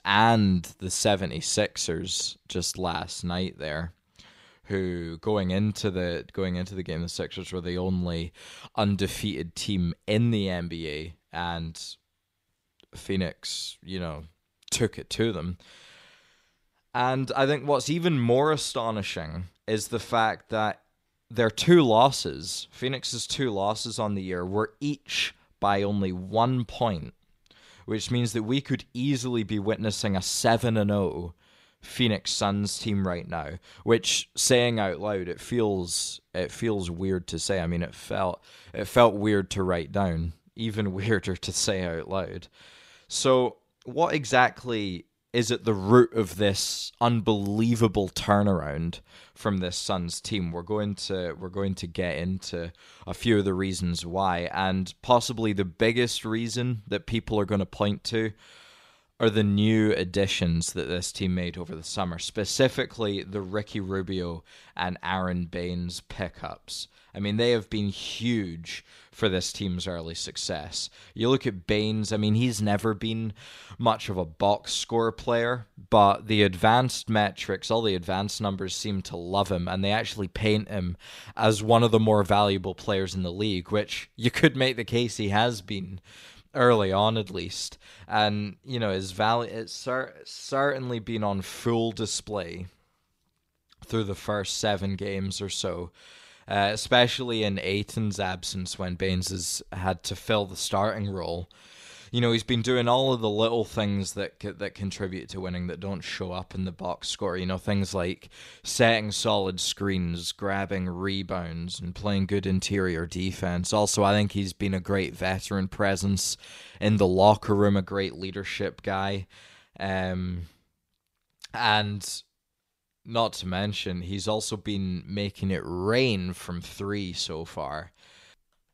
and the 76ers just last night. There, who going into the going into the game, the Sixers were the only undefeated team in the NBA, and Phoenix, you know, took it to them. And I think what's even more astonishing is the fact that their two losses Phoenix's two losses on the year were each by only one point which means that we could easily be witnessing a seven and0 Phoenix Suns team right now which saying out loud it feels it feels weird to say I mean it felt it felt weird to write down even weirder to say out loud so what exactly? is at the root of this unbelievable turnaround from this Suns team we're going to we're going to get into a few of the reasons why and possibly the biggest reason that people are going to point to are the new additions that this team made over the summer, specifically the Ricky Rubio and Aaron Baines pickups? I mean, they have been huge for this team's early success. You look at Baines, I mean, he's never been much of a box score player, but the advanced metrics, all the advanced numbers seem to love him, and they actually paint him as one of the more valuable players in the league, which you could make the case he has been. Early on, at least, and you know, his value—it's cer- certainly been on full display through the first seven games or so, uh, especially in Aiton's absence when Baines has had to fill the starting role. You know he's been doing all of the little things that that contribute to winning that don't show up in the box score. You know things like setting solid screens, grabbing rebounds, and playing good interior defense. Also, I think he's been a great veteran presence in the locker room, a great leadership guy, um, and not to mention he's also been making it rain from three so far.